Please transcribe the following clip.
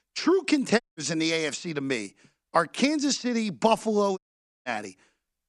true contenders in the afc to me are kansas city buffalo and cincinnati